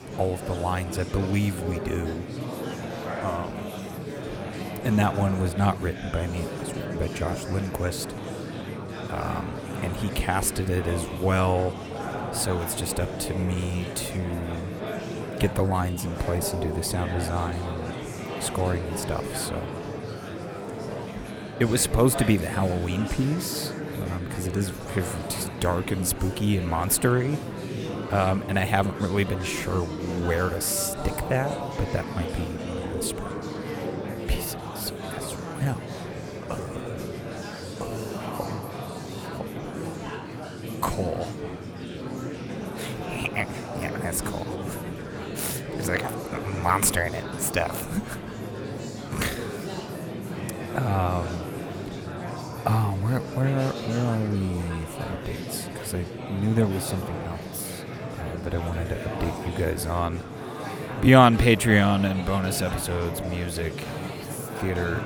all of the lines I believe we do. Um and that one was not written by me. It was written by Josh Lindquist. Um and he casted it as well. So it's just up to me to get the lines in place and do the sound design and scoring and stuff. so it was supposed to be the halloween piece, because um, it is very, very dark and spooky and monstery, um, and i haven't really been sure where to stick that, but that might be one of the spring pieces as well. Uh, oh, oh, oh, cool. yeah, that's cool. There's like a monster in it and stuff. um, uh, where where where are we for updates? Because I knew there was something else uh, that I wanted to update you guys on. Beyond Patreon and bonus episodes, music, theater,